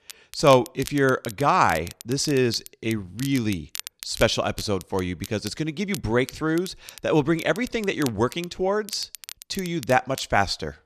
So, if you're a guy, this is a really special episode for you because it's going to give you breakthroughs that will bring everything that you're working towards to you that much faster,